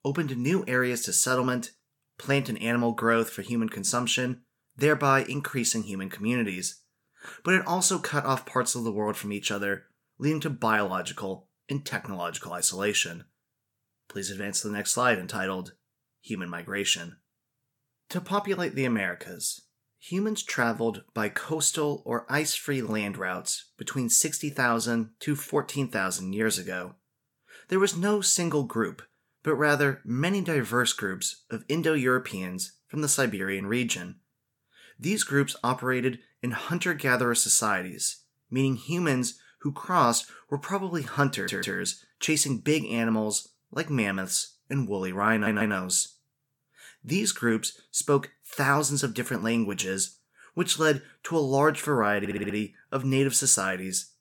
opened new areas to settlement, plant and animal growth for human consumption, thereby increasing human communities. But it also cut off parts of the world from each other, leading to biological and technological isolation. Please advance to the next slide entitled Human Migration. To populate the Americas, humans traveled by coastal or ice free land routes between 60,000 to 14,000 years ago. There was no single group, but rather many diverse groups of Indo Europeans from the Siberian region. These groups operated in hunter gatherer societies, meaning humans who crossed were probably hunters chasing big animals like mammoths and woolly rhinos. These groups spoke thousands of different languages, which led to a large variety of native societies